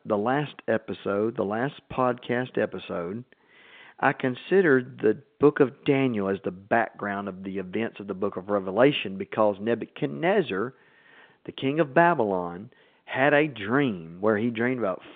the last episode, the last podcast episode, I considered the book of Daniel as the background of the events of the book of Revelation because Nebuchadnezzar, the king of Babylon, had a dream where he dreamed about